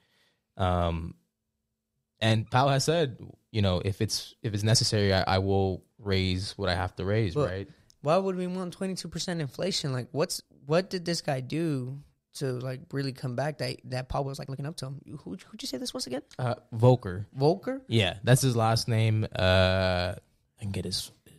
Um, and Powell has said, you know, if it's, if it's necessary, I, I will raise what I have to raise, well, right? Why would we want 22% inflation? Like what's, what did this guy do to like really come back that, that Powell was like looking up to him? Who'd, who'd you say this once again? Uh, Volker. Volker? Yeah. That's his last name. Uh, I can get his